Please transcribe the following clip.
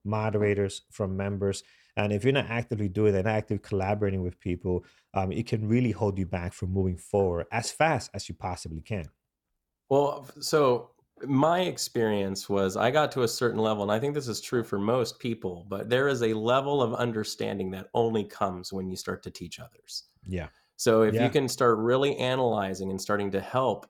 moderators from members and if you're not actively doing and active collaborating with people um, it can really hold you back from moving forward as fast as you possibly can well so my experience was i got to a certain level and i think this is true for most people but there is a level of understanding that only comes when you start to teach others yeah so if yeah. you can start really analyzing and starting to help